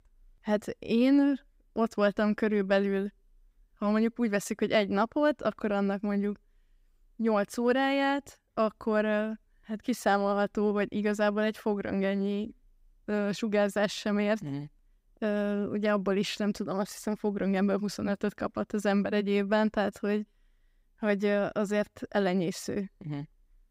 Hát én ott voltam körülbelül, ha mondjuk úgy veszik, hogy egy napot, akkor annak mondjuk 8 óráját, akkor uh, hát kiszámolható, hogy igazából egy fograngennyi uh, sugárzás sem ért. Mm ugye abból is nem tudom, azt hiszem fogröngyemből 25-öt kapott az ember egy évben, tehát hogy, hogy azért ellenjésző. Uh-huh.